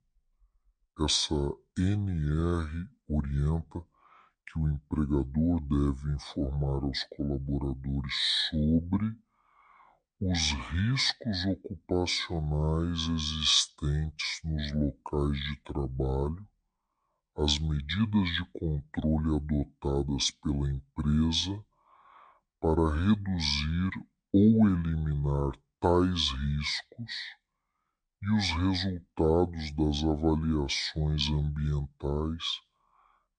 Essa NR orienta que o empregador deve informar aos colaboradores sobre os riscos ocupacionais existentes nos locais de trabalho as medidas de controle adotadas pela empresa para reduzir ou eliminar tais riscos e os resultados das avaliações ambientais